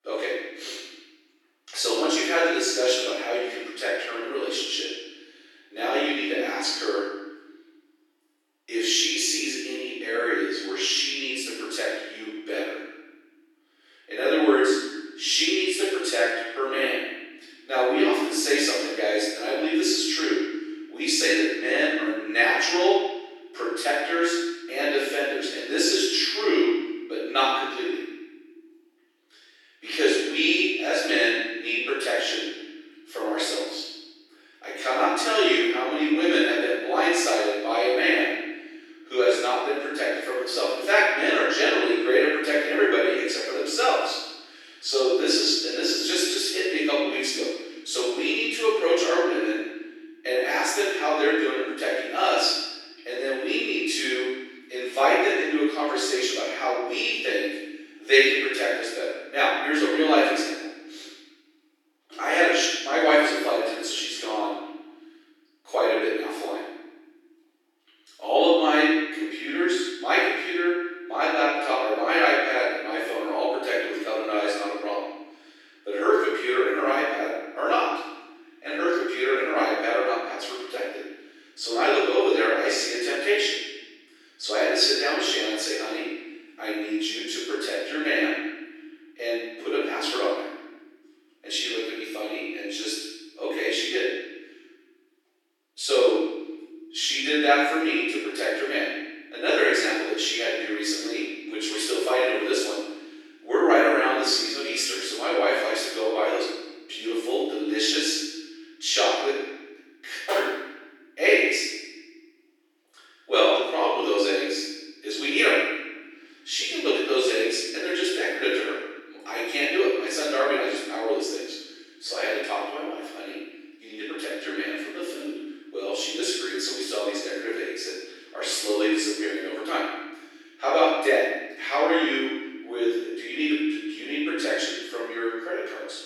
Okay. So once you've had the discussion about how you can protect her in the relationship, now you need to ask her if she sees any areas where she needs to protect you better. In other words, she needs to protect her man. Now, we often say something, guys, and I believe this is true. We say that men are natural protectors and defenders. And this is true, but not completely. Because we as men need protection from ourselves. I cannot tell you how many women have been blindsided by a man who has not been protected from himself. In fact, men are generally great at protecting everybody except for themselves. So, this is, and this is just, just hit me a couple weeks ago. So, we need to approach our women and ask them how they're doing at protecting us. And then we need to invite them into a conversation about how we think they can protect us better. Now, here's a real life example. I had a, sh- my wife is a flight attendant, so she's gone quite a bit now flying. All of my computers, my computer, my laptop or my iPad and my phone are all protected with covenant eyes, not a problem. But her computer and her iPad are not. And her computer and her iPad are not password protected. So when I look over there, I see a temptation. So I had to sit down with Shannon and say, honey, I need you to protect your man and put a password on there. And she looked at me funny and just, okay, she did. So she did that for me to protect her man. Another example that she had to do recently, which we're still fighting over this one, we're right around the season of Easter. So, my wife likes to go buy those beautiful, delicious, chocolate covered eggs. Well, the problem with those eggs is we eat them. She can look at those eggs and they're just decorative to her. I can't do it. My son Darby and I just power those things. So, I had to talk to my wife, honey. You need to protect your man from the food. Well, she disagreed. So we still have these decorative eggs that are slowly disappearing over time. How about debt? How are you with? Do you need Do you need protection from your credit cards?